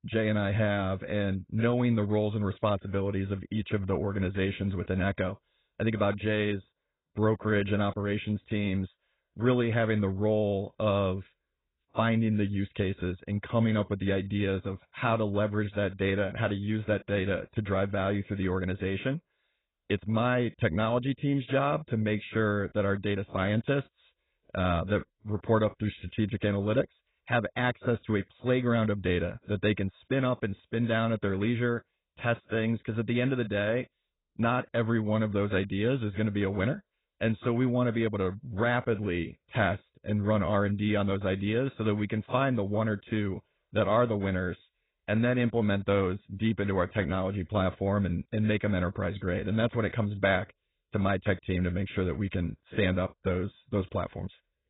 Jay and I have and knowing the roles and responsibilities of each of the organizations within Echo. I think about Jay's brokerage and operations teams really having the role of finding the use cases and coming up with the ideas of how to leverage that data and how to use that data to drive value through the organization. It's my technology team's job to make sure that our data scientists. Uh, that report up through strategic analytics have access to a playground of data that they can spin up and spin down at their leisure test things because at the end of the day not every one of those ideas is going to be a winner and so we want to be able to rapidly test and run r&d on those ideas so that we can find the one or two that are the winners and then implement those deep into our technology platform and, and make them enterprise grade and that's when it comes back to my tech team to make sure that we can stand up those those platforms.